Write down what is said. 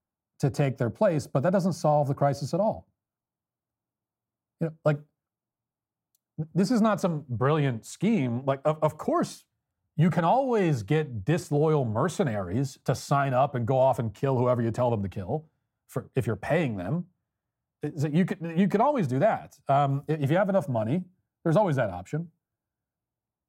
to take their place, but that doesn't solve the crisis at all. You know, like, this is not some brilliant scheme. Like, of, of course, you can always get disloyal mercenaries to sign up and go off and kill whoever you tell them to kill for, if you're paying them. So you could, you can always do that um, if you have enough money. There's always that option.